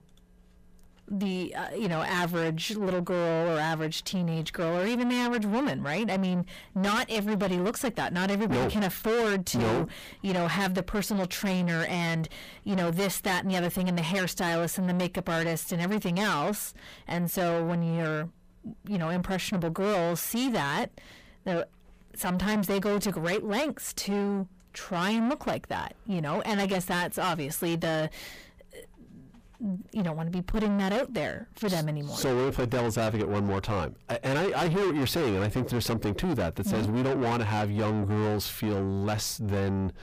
the uh, you know average little girl or average teenage girl or even the average woman right i mean not everybody looks like that not everybody no. can afford to no. you know have the personal trainer and you know this that and the other thing and the hairstylist and the makeup artist and everything else and so when your you know impressionable girls see that you know, sometimes they go to great lengths to try and look like that you know and i guess that's obviously the you don't want to be putting that out there for them anymore so let me play devil's advocate one more time and i, I hear what you're saying and i think there's something to that that mm-hmm. says we don't want to have young girls feel less than